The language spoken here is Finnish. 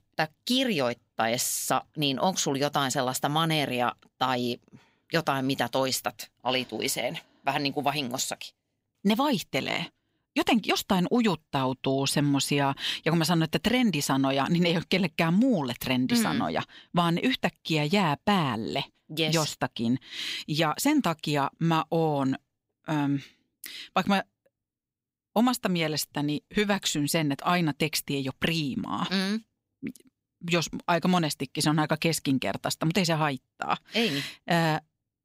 kirjoittaessa, niin onko sinulla jotain sellaista maneeria tai... Jotain mitä toistat alituiseen, vähän niin kuin vahingossakin. Ne vaihtelee. Jotenkin jostain ujuttautuu semmoisia, Ja kun mä sanon, että trendisanoja, niin ei ole kellekään muulle trendisanoja, mm. vaan ne yhtäkkiä jää päälle yes. jostakin. Ja sen takia mä oon, ähm, vaikka mä omasta mielestäni hyväksyn sen, että aina teksti ei ole priimaa. Mm. Jos aika monestikin se on aika keskinkertaista, mutta ei se haittaa. Ei. Äh,